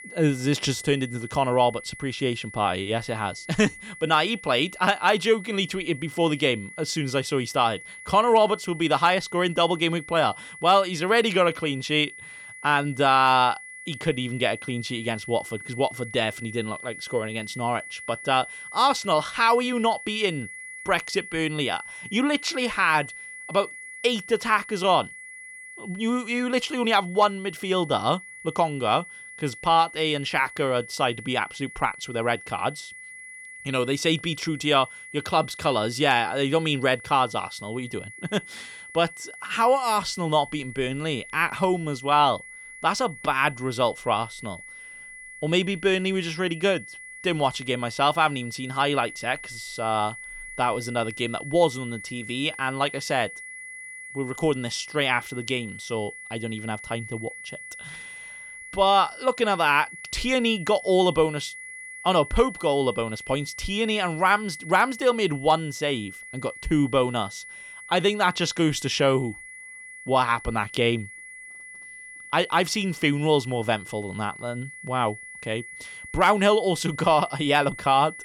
this just turned into the connor roberts appreciation party. yes, it has. but now he played, I, I jokingly tweeted before the game, as soon as i saw he started, connor roberts will be the highest scoring double game week player. well, he's already got a clean sheet and uh, he could even get a clean sheet against watford because watford definitely didn't look like scoring against norwich. but uh, arsenal, how are you not beating brexit burnley? you literally had about eight attackers on. You, you literally only have one midfielder, lukonga, because Partey and shaka decide to be absolute prats with their red cards. you know, they say be true to your, your club's colours, yeah, they don't mean red cards arsenal. what are you doing? but how are arsenal not beating burnley at home as well? that's a bad result for arsenal. or maybe burnley were just really good. didn't watch the game myself. i haven't even seen highlights yet because uh, that was another game that wasn't on the tv. and like i said, we're recording this straight after the game, so I don't even have time to watch it. But looking at that, Tierney got all the bonus Oh no, Pope got all the bonus points. Tierney and Rams Ramsdale made one save and got two bonus. I think that just goes to show what happened that game. I I've seen funerals more eventful than that, then. Wow. Okay. Brownhill also got a yellow card.